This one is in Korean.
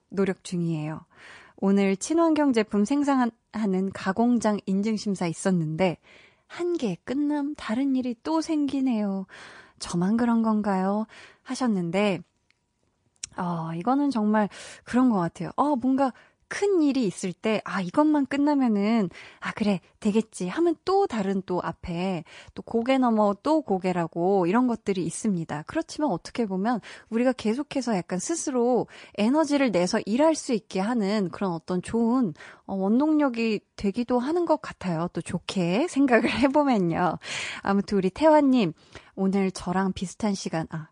노력 중이에요. 오늘 친환경 제품 생산하는 가공장 인증 심사 있었는데 한개끝면 다른 일이 또 생기네요. 저만 그런 건가요? 하셨는데, 어, 이거는 정말 그런 것 같아요. 어, 뭔가 큰 일이 있을 때, 아, 이것만 끝나면은, 아, 그래, 되겠지. 하면 또 다른 또 앞에, 또 고개 넘어 또 고개라고 이런 것들이 있습니다. 그렇지만 어떻게 보면 우리가 계속해서 약간 스스로 에너지를 내서 일할 수 있게 하는 그런 어떤 좋은 원동력이 되기도 하는 것 같아요. 또 좋게 생각을 해보면요. 아무튼 우리 태화님. 오늘 저랑 비슷한 시간, 아,